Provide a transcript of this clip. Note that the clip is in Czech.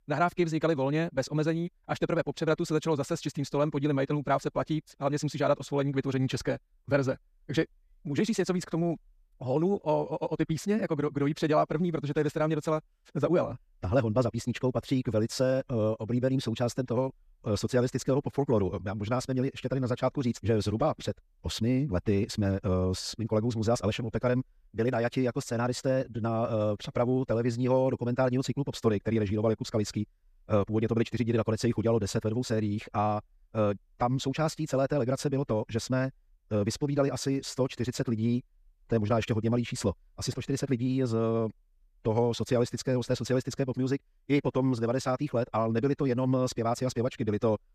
Nahrávky vznikaly volně, bez omezení, až teprve po převratu se začalo zase s čistým stolem podíly majitelů práv se platí, hlavně si musí žádat o svolení k vytvoření české verze. Takže můžeš říct něco víc k tomu, honu o, o, o ty písně, jako kdo, kdo ji předělá první, protože ta investora mě docela zaujala. Tahle honba za písničkou patří k velice uh, oblíbeným součástem toho uh, socialistického folkloru. Uh, možná jsme měli ještě tady na začátku říct, že zhruba před osmi lety jsme uh, s mým kolegou z muzea, s Alešem Opekarem, byli najati jako scénáristé na uh, přepravu televizního dokumentárního cyklu Popstory, který režíroval Jakub Skalický. Uh, původně to byly čtyři díly, nakonec se jich udělalo deset ve dvou sériích a uh, tam součástí celé té legrace bylo to, že jsme uh, vyspovídali asi 140 lidí, to je možná ještě hodně malý číslo, asi 140 lidí z uh, toho socialistického, z té socialistické pop music, i potom z 90. let, ale nebyli to jenom zpěváci a zpěvačky, byli to